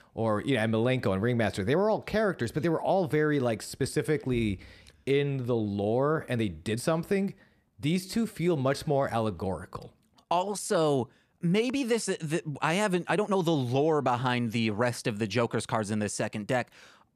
or you know, and Milenko and Ringmaster, they were all characters, but they were all very like specifically in the lore and they did something these two feel much more allegorical also maybe this the, i haven't i don't know the lore behind the rest of the joker's cards in this second deck